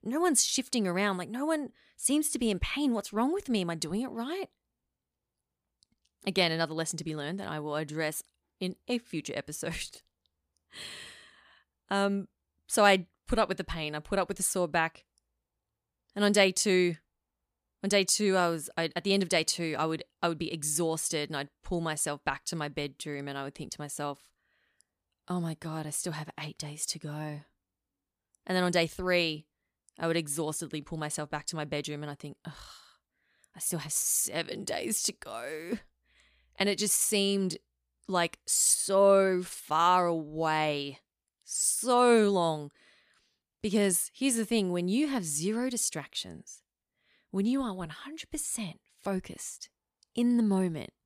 no one's shifting around. Like no one seems to be in pain. What's wrong with me? Am I doing it right? Again, another lesson to be learned that I will address in a future episode. um. So I put up with the pain. I put up with the sore back. And on day two, on day two, I was I'd, at the end of day two, I would I would be exhausted, and I'd pull myself back to my bedroom, and I would think to myself. Oh my god, I still have 8 days to go. And then on day 3, I would exhaustedly pull myself back to my bedroom and I think, "Ugh, I still have 7 days to go." And it just seemed like so far away, so long because here's the thing, when you have zero distractions, when you are 100% focused in the moment,